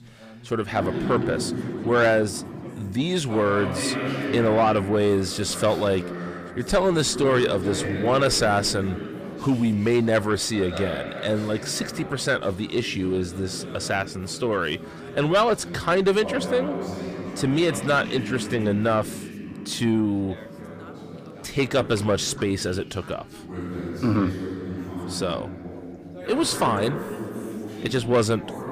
sort of have a purpose whereas these words, in a lot of ways, just felt like you're telling the story of this one assassin who we may never see again, and like sixty percent of the issue is this assassin's story and while it's kind of interesting, to me, it's not interesting enough to take up as much space as it took up. Mm-hmm. so it was fine it just wasn't